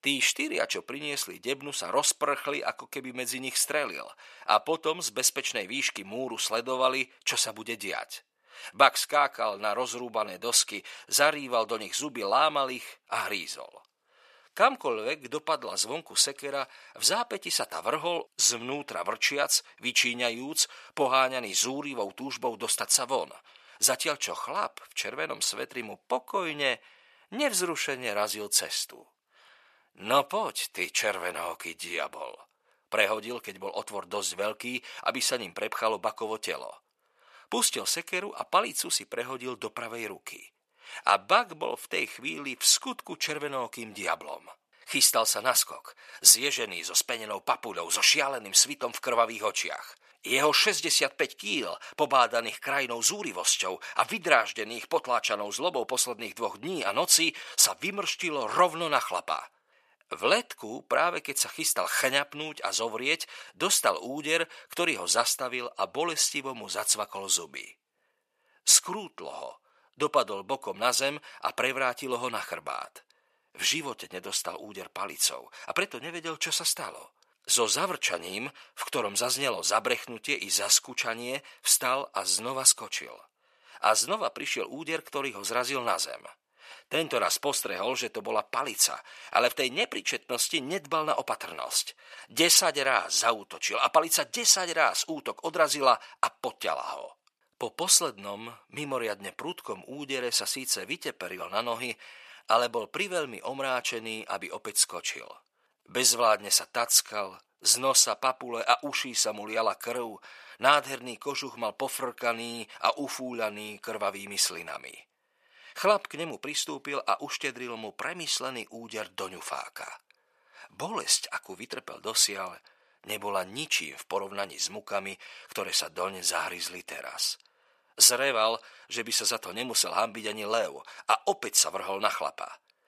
Tí štyria, čo priniesli debnu, sa rozprchli, ako keby medzi nich strelil a potom z bezpečnej výšky múru sledovali, čo sa bude diať. Bak skákal na rozrúbané dosky, zarýval do nich zuby, lámalých a hrízol. Kamkoľvek dopadla zvonku sekera, v zápeti sa ta vrhol, zvnútra vrčiac, vyčíňajúc, poháňaný zúrivou túžbou dostať sa von. Zatiaľ, čo chlap v červenom svetri mu pokojne, nevzrušenie razil cestu. No poď, ty červenohoký diabol. Prehodil, keď bol otvor dosť veľký, aby sa ním prepchalo bakovo telo pustil sekeru a palicu si prehodil do pravej ruky. A Bak bol v tej chvíli v skutku červenokým diablom. Chystal sa naskok, zježený so spenenou papudou, so šialeným svitom v krvavých očiach. Jeho 65 kýl, pobádaných krajnou zúrivosťou a vydráždených potláčanou zlobou posledných dvoch dní a noci, sa vymrštilo rovno na chlapa. V letku, práve keď sa chystal chňapnúť a zovrieť, dostal úder, ktorý ho zastavil a bolestivo mu zacvakol zuby. Skrútlo ho, dopadol bokom na zem a prevrátilo ho na chrbát. V živote nedostal úder palicou a preto nevedel, čo sa stalo. So zavrčaním, v ktorom zaznelo zabrechnutie i zaskúčanie, vstal a znova skočil. A znova prišiel úder, ktorý ho zrazil na zem. Tento raz postrehol, že to bola palica, ale v tej nepričetnosti nedbal na opatrnosť. Desať ráz zautočil a palica desať ráz útok odrazila a potiala ho. Po poslednom, mimoriadne prudkom údere sa síce vyteperil na nohy, ale bol priveľmi omráčený, aby opäť skočil. Bezvládne sa tackal, z nosa papule a uší sa mu liala krv, nádherný kožuch mal pofrkaný a ufúľaný krvavými slinami. Chlap k nemu pristúpil a uštedril mu premyslený úder do ňufáka. Bolesť, akú vytrpel dosiaľ, nebola ničím v porovnaní s mukami, ktoré sa doňe zahrizli teraz. Zreval, že by sa za to nemusel hambiť ani lev a opäť sa vrhol na chlapa.